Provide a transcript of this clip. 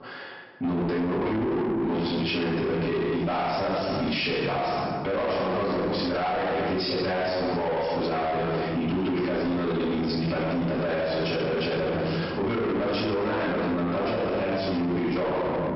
non tengono più, molto semplicemente perché il Barça subisce e basta. Però c'è una cosa da considerare e che si è persa un po', scusate, in tutto il casino dell'inizio di partita, perso eccetera, eccetera, ovvero che il Barcellona è andato in vantaggio al terzo minuto di gioco,